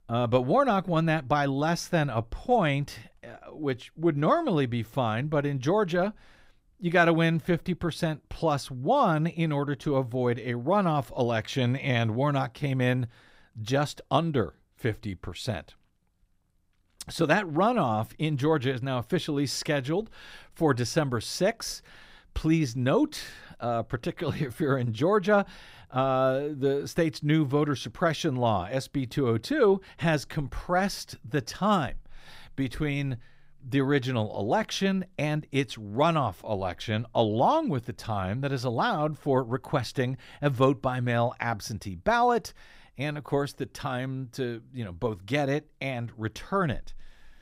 but Warnock won that by less than a point, which would normally be fine. But in Georgia, you got to win 50% plus one in order to avoid a runoff election. And Warnock came in just under 50%. So, that runoff in Georgia is now officially scheduled for December 6th. Please note, uh, particularly if you're in Georgia, uh, the state's new voter suppression law, SB 202, has compressed the time between the original election and its runoff election, along with the time that is allowed for requesting a vote by mail absentee ballot. And of course, the time to you know, both get it and return it.